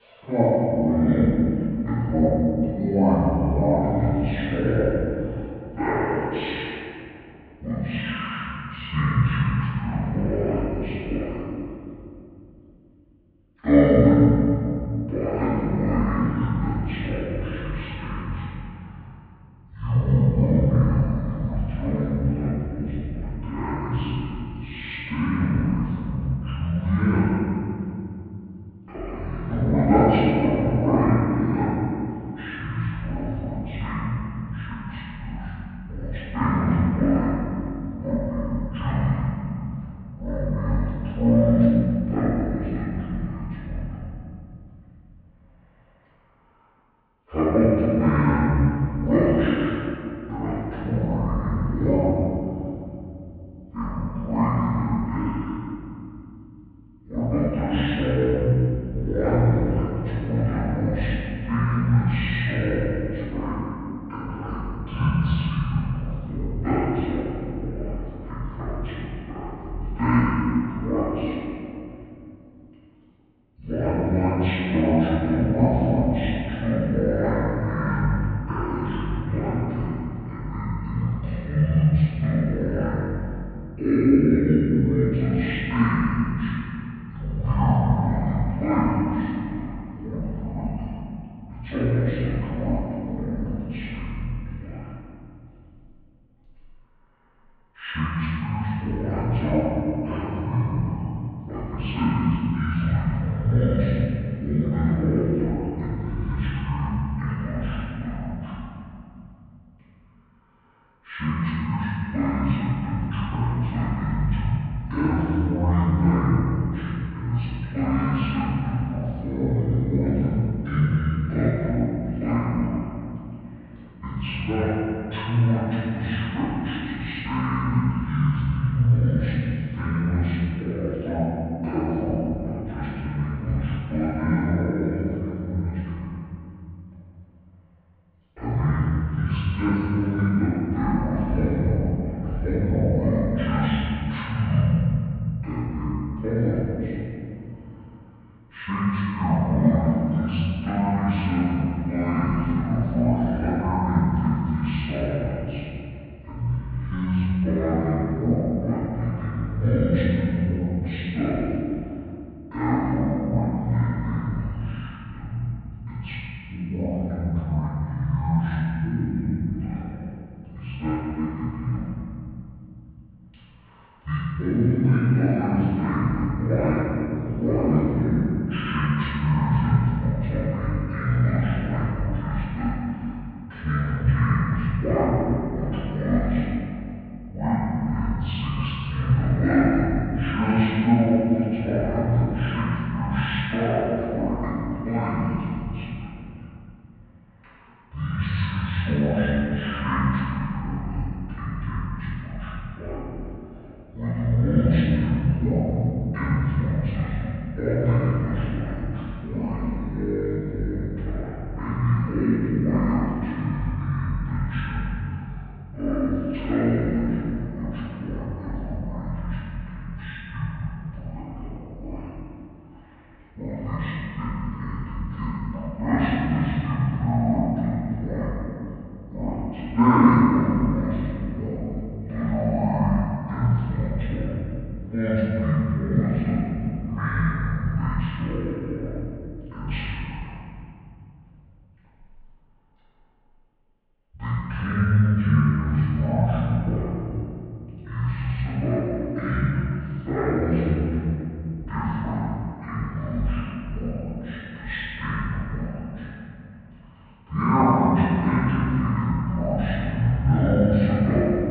front row and her pouring her heart into the song. That's what sh- seeing Shakespeare live is like. Oh, and by the way, in that song, she sings, You were Romeo, you were throwing pebbles, and my daddy said, Stay away from Juliet. Uh, you know where that's from, right? Yep. She's referencing Shakespeare's most famous play, Romeo and Juliet. Romeo throws pebbles at Juliet's window. How about the band Rush? They're not touring anymore, they were great in their day. What about their song Limelight? It's one of their most famous songs, right? And I did see them perform that song live in concert back in the day, twice. Limelight starts with a reference to a line in As You Like It, and it includes the line, All the world's a stage, and we are merely players, that I quoted earlier. It's almost a direct quote of the same play. Shakespeare's lines are everywhere. Like I said, he's easily the most quoted author in the history of English literature. Shakespeare's plays have been translated into every language, and his plays have been performed more than any other playwright. It's not too much of a stretch to say that he is the most famous author ever, not just in English, but in all of human history. I mean, he's definitely up there with Homer, and Homer wrote just two epic poems. Shakespeare wrote at least 37 plays and over 150 sonnets, and his body of work might be the most important stuff ever written in English. And it's 400 years old now. He's that big a deal. The only other thing that might rival Shakespeare's influence on the English language is the King James Bible, which was written in 1611, just about the time that Shakespeare stopped writing plays, incidentally. These two sources, Shakespeare and the King James Version Bible, were the most important influences on the English language for a long, long time, maybe all the way up to the invention of television, at which point everybody just became stupid and forgot how to write. Or at least they began to get progressively stupider up to the point. We're at today where the most important literary influence on most people is a meme they saw on Instagram. The King James Version Bible uses about 8,000 different English words, distinct words. The average educated person knows about